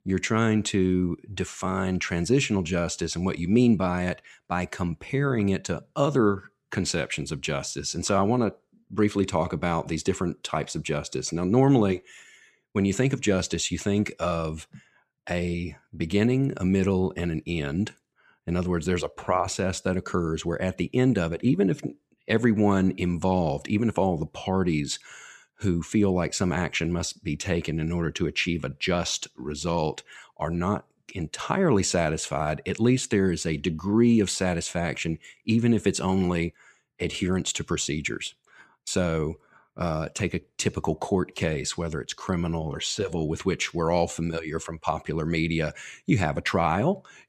you're trying to define transitional justice and what you mean by it by comparing it to other conceptions of justice. And so I want to briefly talk about these different types of justice. Now, normally, when you think of justice, you think of a beginning, a middle, and an end. In other words, there's a process that occurs where at the end of it, even if everyone involved, even if all the parties, who feel like some action must be taken in order to achieve a just result are not entirely satisfied. At least there is a degree of satisfaction, even if it's only adherence to procedures. So, uh, take a typical court case, whether it's criminal or civil, with which we're all familiar from popular media. You have a trial,